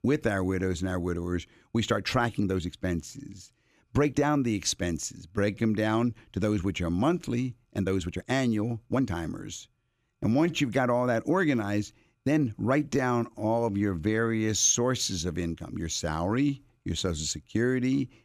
with our widows and our widowers we start tracking those expenses break down the expenses break them down to those which are monthly and those which are annual one-timers and once you've got all that organized then write down all of your various sources of income your salary your social security